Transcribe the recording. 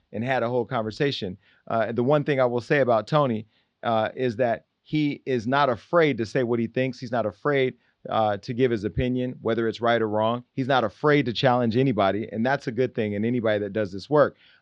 and had a whole conversation uh, the one thing i will say about tony uh, is that he is not afraid to say what he thinks he's not afraid uh, to give his opinion, whether it's right or wrong. He's not afraid to challenge anybody, and that's a good thing in anybody that does this work.